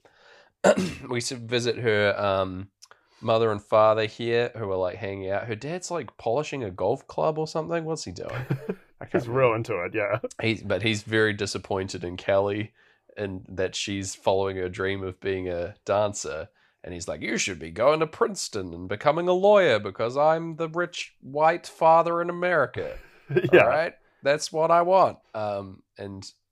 we should visit her um mother and father here who are like hanging out her dad's like polishing a golf club or something what's he doing he's remember. real into it yeah he's but he's very disappointed in kelly and that she's following her dream of being a dancer and he's like, you should be going to Princeton and becoming a lawyer because I'm the rich white father in America. Yeah. All right. That's what I want. Um, and